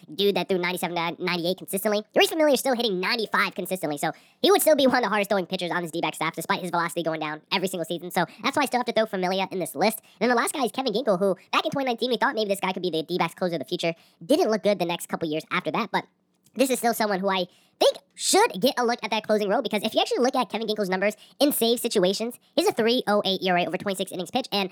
dude that threw 97 to 98 consistently. Your familiar still hitting 95 consistently. So- he would still be one of the hardest throwing pitchers on this D back staff, despite his velocity going down every single season. So that's why I still have to throw Familia in this list. And then the last guy is Kevin Ginkle, who back in 2019, we thought maybe this guy could be the D back's closer of the future. Didn't look good the next couple years after that. But this is still someone who I think should get a look at that closing role because if you actually look at Kevin Ginkle's numbers in save situations, He's a 308 ERA over 26 innings pitch. And